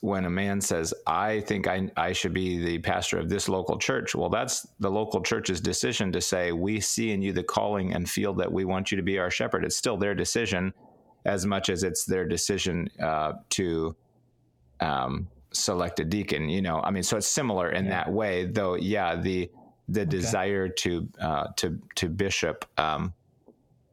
when a man says, "I think I I should be the pastor of this local church," well, that's the local church's decision to say, "We see in you the calling and feel that we want you to be our shepherd." It's still their decision. As much as it's their decision uh, to um, select a deacon, you know, I mean, so it's similar in yeah. that way, though. Yeah, the the okay. desire to uh, to to bishop um,